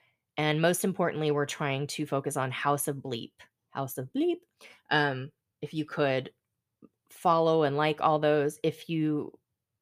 and most importantly, we're trying to focus on House of Bleep. House of Bleep. Um, if you could follow and like all those, if you